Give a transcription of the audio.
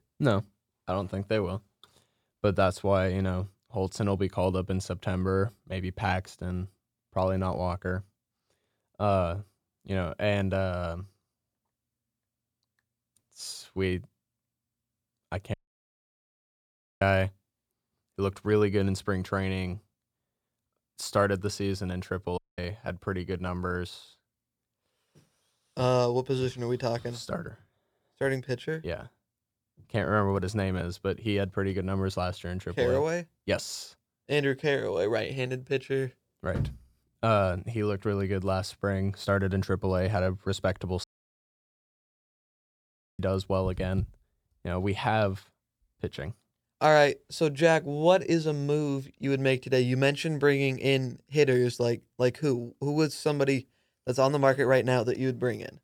no i don't think they will but that's why you know holton will be called up in september maybe paxton probably not walker uh you know and uh sweet i can't guy who looked really good in spring training started the season in triple had pretty good numbers uh, what position are we talking starter starting pitcher yeah can't remember what his name is but he had pretty good numbers last year in triple a yes andrew caraway right-handed pitcher right uh he looked really good last spring started in aaa had a respectable does well again you know we have pitching all right so jack what is a move you would make today you mentioned bringing in hitters like like who who was somebody that's on the market right now that you would bring in.